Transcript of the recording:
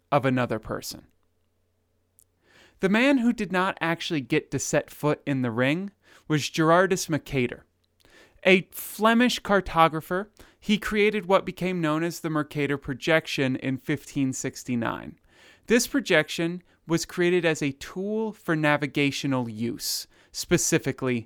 of another person. The man who did not actually get to set foot in the ring was Gerardus Mercator. A Flemish cartographer, he created what became known as the Mercator Projection in 1569. This projection was created as a tool for navigational use, specifically